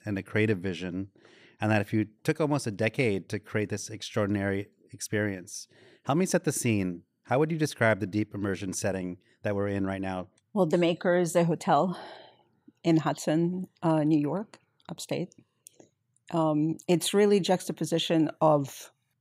and a creative vision. And that if you took almost a decade to create this extraordinary experience, help me set the scene. How would you describe the deep immersion setting that we're in right now? Well, The Maker is a hotel in Hudson, uh, New York, upstate. Um, it's really juxtaposition of